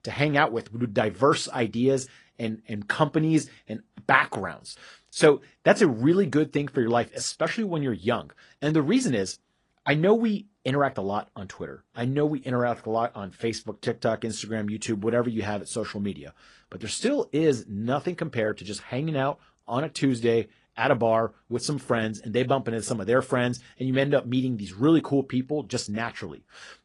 to hang out with with diverse ideas and, and companies and backgrounds. So that's a really good thing for your life, especially when you're young. And the reason is I know we interact a lot on Twitter. I know we interact a lot on Facebook, TikTok, Instagram, YouTube, whatever you have at social media, but there still is nothing compared to just hanging out on a Tuesday. At a bar with some friends and they bump into some of their friends and you end up meeting these really cool people just naturally.